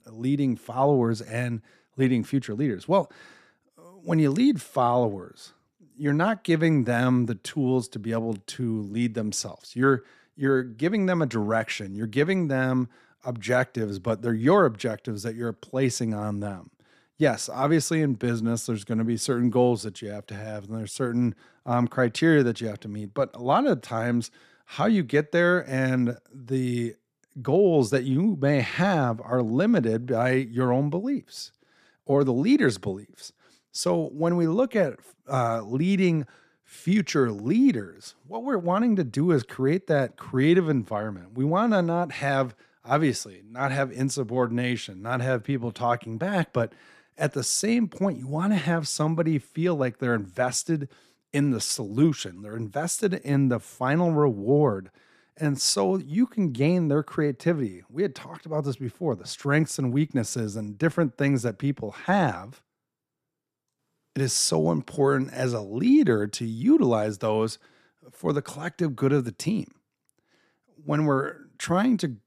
leading followers and leading future leaders? Well, when you lead followers, you're not giving them the tools to be able to lead themselves, you're you're giving them a direction. You're giving them objectives, but they're your objectives that you're placing on them. Yes, obviously, in business, there's going to be certain goals that you have to have and there's certain um, criteria that you have to meet. But a lot of the times, how you get there and the goals that you may have are limited by your own beliefs or the leader's beliefs. So when we look at uh, leading, Future leaders, what we're wanting to do is create that creative environment. We want to not have, obviously, not have insubordination, not have people talking back. But at the same point, you want to have somebody feel like they're invested in the solution, they're invested in the final reward. And so you can gain their creativity. We had talked about this before the strengths and weaknesses and different things that people have. It is so important as a leader to utilize those for the collective good of the team. When we're trying to